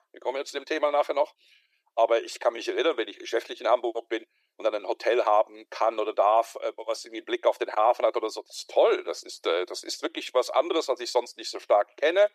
Wir kommen ja zu dem Thema nachher noch. Aber ich kann mich erinnern, wenn ich geschäftlich in Hamburg bin und dann ein Hotel haben kann oder darf, was irgendwie einen Blick auf den Hafen hat oder so. Das ist toll. Das ist, das ist wirklich was anderes, als ich sonst nicht so stark kenne.